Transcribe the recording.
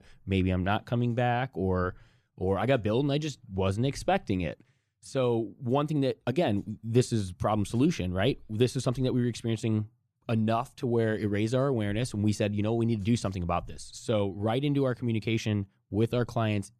maybe I'm not coming back, or, or I got billed and I just wasn't expecting it. So one thing that, again, this is problem solution, right? This is something that we were experiencing enough to where it raised our awareness and we said, you know, we need to do something about this. So right into our communication with our clients